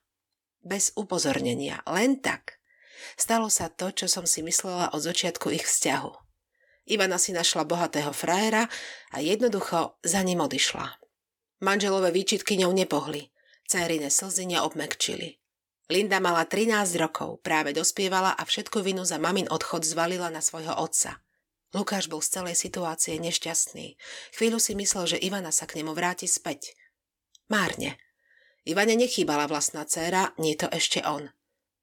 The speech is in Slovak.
Bez upozornenia, len tak. Stalo sa to, čo som si myslela od začiatku ich vzťahu. Ivana si našla bohatého frajera a jednoducho za ním odišla. Manželové výčitky ňou nepohli, céryne slzy obmekčili Linda mala 13 rokov, práve dospievala a všetku vinu za mamin odchod zvalila na svojho otca. Lukáš bol z celej situácie nešťastný. Chvíľu si myslel, že Ivana sa k nemu vráti späť. Márne. Ivane nechýbala vlastná dcéra, nie to ešte on.